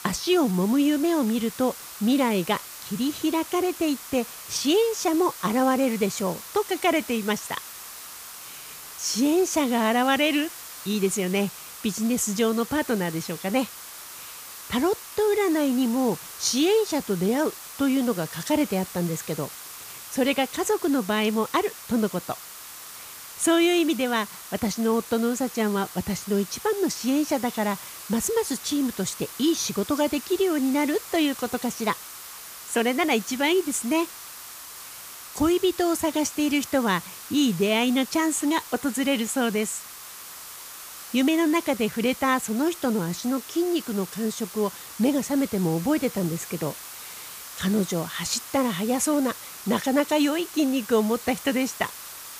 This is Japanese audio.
足を揉む夢を見ると未来が切り開かれていって支援者も現れるでしょう」と書かれていました支援者が現れるいいですよね。ビジネス上のパーートトナーでしょうかね。タロット占いにも「支援者と出会う」というのが書かれてあったんですけどそれが家族の場合もあるとのことそういう意味では私の夫のうさちゃんは私の一番の支援者だからますますチームとしていい仕事ができるようになるということかしらそれなら一番いいですね恋人を探している人はいい出会いのチャンスが訪れるそうです。夢の中で触れたその人の足の筋肉の感触を目が覚めても覚えてたんですけど彼女走ったら速そうななかなか良い筋肉を持った人でした